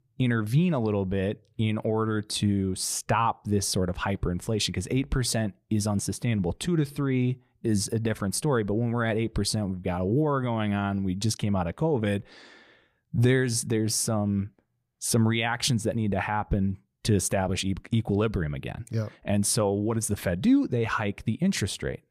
intervene a little bit in order to stop this sort of hyperinflation because 8% is unsustainable. Two to three is a different story but when we're at 8%, we've got a war going on, we just came out of covid. There's there's some some reactions that need to happen to establish equilibrium again. Yep. And so what does the Fed do? They hike the interest rate.